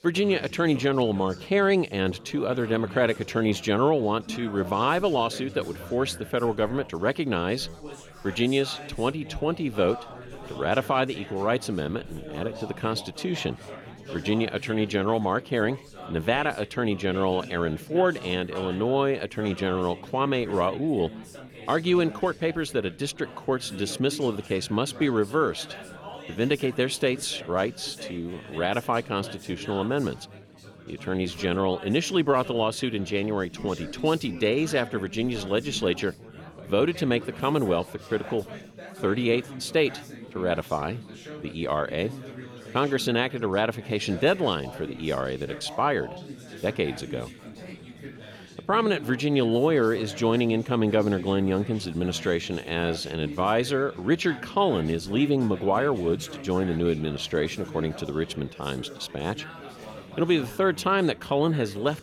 Virginia Attorney General Mark Herring and two other Democratic Attorneys General want to revive a lawsuit that would force the federal government to recognize Virginia's 2020 vote to ratify the Equal Rights Amendment and add it to the Constitution. Virginia Attorney General Mark Herring. Nevada Attorney General Aaron Ford and Illinois Attorney General Kwame Raoul argue in court papers that a district court's dismissal of the case must be reversed to vindicate their state's rights to ratify constitutional amendments. The attorneys general initially brought the lawsuit in January 2020, days after Virginia's legislature voted to make the Commonwealth the critical 38th state to ratify the ERA. Congress enacted a ratification deadline for the ERA that expired decades ago. A prominent Virginia lawyer is joining incoming Governor Glenn Youngkin's administration as an advisor. Richard Cullen is leaving McGuire Woods to join the new administration, according to the Richmond Times Dispatch. It'll be the third time that Cullen has